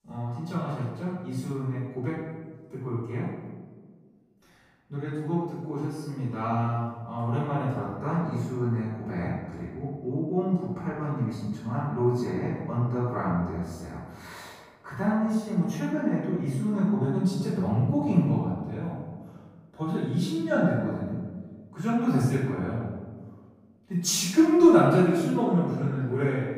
어, 신청하셨죠 이수은의 고백. 듣고 올게요. 노래 두곡 듣고 오셨습니다. 아, 오랜만에 들었던 이수은의 고백, 그리고 5098번 님이 신청한 로제 언더그라운드였어요. 그 당시에 뭐 최근에도 이수은의 고백은 진짜 명곡인 것 같아요. 벌써 20년 됐거든요. 그 정도 됐을 거예요. 근데 지금도 남자들이 술 먹으면 부르는